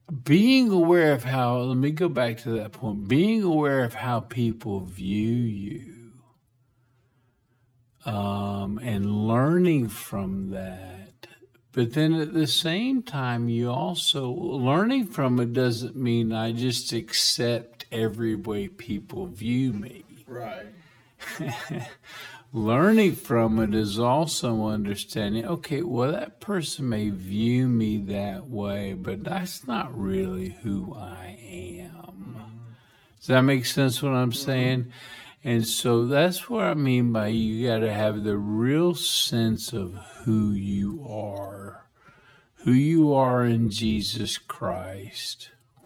being aware of how. Let me go back to that point. Being aware of how people view you, um, and learning from that. But then, at the same time, you also learning from it doesn't mean I just accept every way people view me. Right. learning from it is also understanding. Okay, well, that person may view me that way, but that's not really who I am. Mm-hmm. Does that make sense? Of what I'm yeah. saying, and so that's what I mean by you got to have the real sense of who you are, who you are in Jesus Christ.